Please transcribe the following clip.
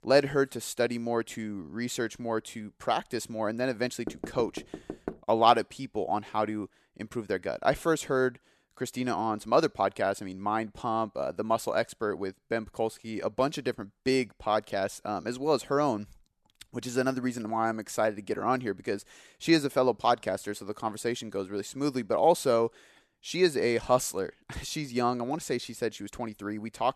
led her to study more, to research more, to practice more, and then eventually to coach a lot of people on how to improve their gut. I first heard Christina on some other podcasts. I mean, Mind Pump, uh, The Muscle Expert with Ben Pokolsky, a bunch of different big podcasts, um, as well as her own, which is another reason why I'm excited to get her on here because she is a fellow podcaster. So the conversation goes really smoothly, but also. She is a hustler she's young. I want to say she said she was twenty three We